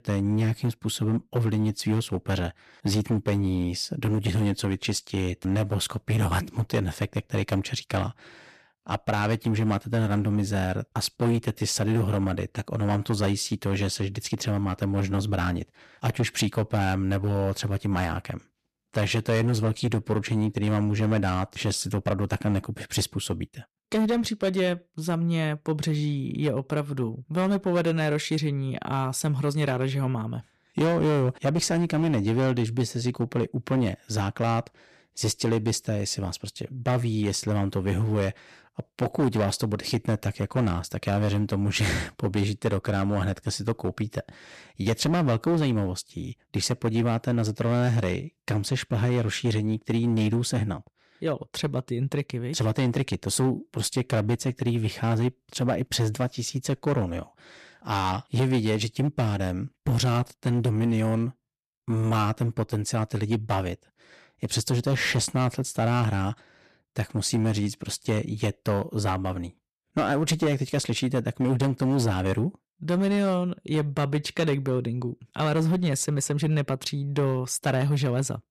nějakým způsobem ovlivnit svého soupeře, vzít mu peníz, donutit ho něco vyčistit nebo skopírovat mu ten efekt, jak tady kamča říkala. A právě tím, že máte ten randomizér a spojíte ty sady dohromady, tak ono vám to zajistí to, že se vždycky třeba máte možnost bránit, ať už příkopem nebo třeba tím majákem. Takže to je jedno z velkých doporučení, které vám můžeme dát, že si to opravdu takhle přizpůsobíte. V každém případě za mě pobřeží je opravdu velmi povedené rozšíření a jsem hrozně ráda, že ho máme. Jo, jo, jo. Já bych se ani kamy nedivil, když byste si koupili úplně základ, zjistili byste, jestli vás prostě baví, jestli vám to vyhovuje. A pokud vás to bude chytne tak jako nás, tak já věřím tomu, že poběžíte do krámu a hnedka si to koupíte. Je třeba velkou zajímavostí, když se podíváte na zatrolené hry, kam se šplhají rozšíření, které nejdou sehnat. Jo, třeba ty intriky, víš? Třeba ty intriky, to jsou prostě krabice, které vycházejí třeba i přes 2000 korun, jo. A je vidět, že tím pádem pořád ten Dominion má ten potenciál ty lidi bavit. Je přesto, že to je 16 let stará hra, tak musíme říct, prostě je to zábavný. No a určitě, jak teďka slyšíte, tak my už jdem k tomu závěru. Dominion je babička deckbuildingu, ale rozhodně si myslím, že nepatří do starého železa.